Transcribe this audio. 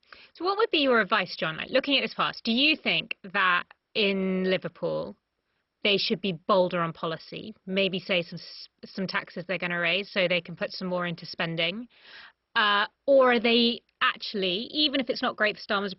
so what would be your advice, john, like looking at this past, do you think that in liverpool they should be bolder on policy, maybe say some some taxes they're going to raise so they can put some more into spending? Uh, or are they actually, even if it's not great for starmer's